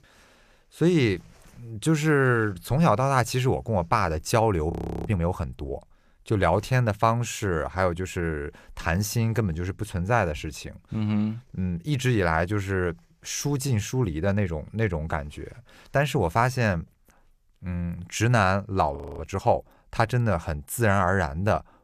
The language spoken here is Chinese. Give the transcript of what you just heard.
。所以就是从小到大，其实我跟我爸的交流并没有很多。就聊天的方式，还有就是谈心，根本就是不存在的事情。嗯哼，嗯，一直以来就是疏近疏离的那种那种感觉。但是我发现，嗯，直男老了之后，他真的很自然而然的